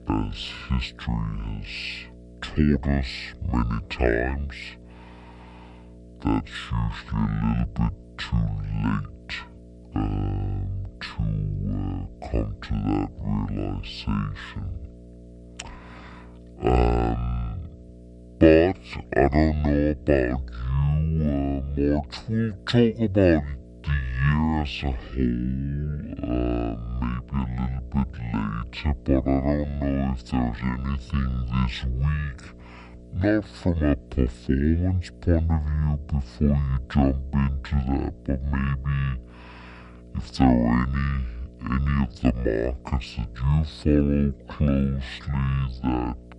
as history has taught us many times, that's usually a little bit too late um, to uh, come to that realization. Um, but i don't know about you uh, march we'll talk about the year as a whole uh, maybe a little bit later but i don't know if there's anything this week not from a performance point of view before you jump into that but maybe if there are any any of the markets that you follow closely that